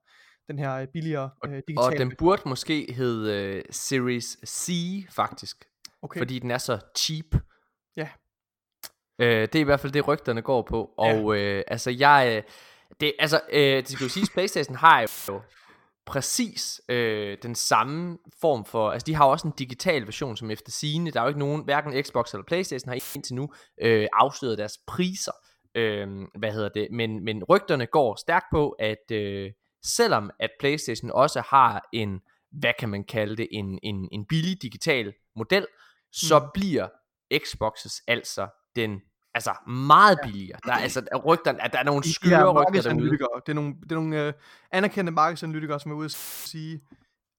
Den her billigere, øh, digitale... Og den bygning. burde måske hedde uh, Series C, faktisk. Okay. Fordi den er så cheap. Ja. Yeah. Uh, det er i hvert fald det, rygterne går på. Ja. Og uh, altså, jeg... Det, altså, uh, det skal jo sige, at PlayStation har jo præcis uh, den samme form for... Altså, de har jo også en digital version, som efter sine. Der er jo ikke nogen... Hverken Xbox eller PlayStation har indtil nu uh, afsløret deres priser. Uh, hvad hedder det? Men, men rygterne går stærkt på, at... Uh, selvom at Playstation også har en, hvad kan man kalde det, en, en, en billig digital model, så mm. bliver Xbox's altså den altså meget billigere. Der er, altså, der er, der er, nogle skyre ja, derude. Det er nogle, nogle uh, anerkendte markedsanalytikere, som er ude at sige,